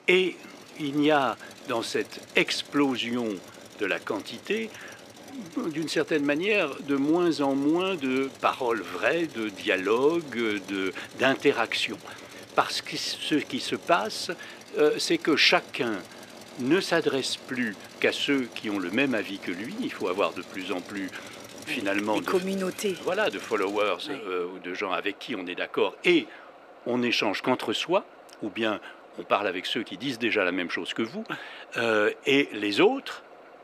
et il y a dans cette explosion de la quantité d'une certaine manière, de moins en moins de paroles vraies, de dialogues, de, d'interactions. Parce que ce qui se passe, euh, c'est que chacun ne s'adresse plus qu'à ceux qui ont le même avis que lui, il faut avoir de plus en plus oui, finalement communautés. De, de, voilà, de followers ou euh, de gens avec qui on est d'accord, et on échange qu'entre soi, ou bien on parle avec ceux qui disent déjà la même chose que vous, euh, et les autres,